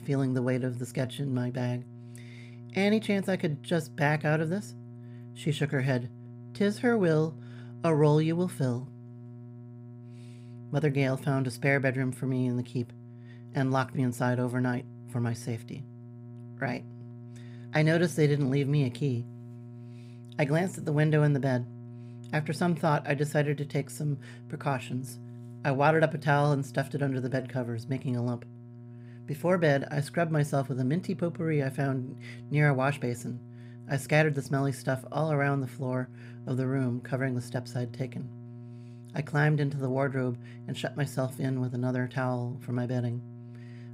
feeling the weight of the sketch in my bag any chance i could just back out of this she shook her head tis her will a role you will fill. Mother Gale found a spare bedroom for me in the keep, and locked me inside overnight for my safety. Right. I noticed they didn't leave me a key. I glanced at the window in the bed. After some thought, I decided to take some precautions. I wadded up a towel and stuffed it under the bed covers, making a lump. Before bed, I scrubbed myself with a minty potpourri I found near a wash basin. I scattered the smelly stuff all around the floor of the room, covering the steps I'd taken. I climbed into the wardrobe and shut myself in with another towel for my bedding.